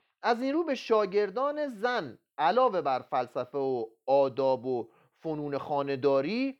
از این رو به شاگردان زن علاوه بر فلسفه و آداب و فنون خانداری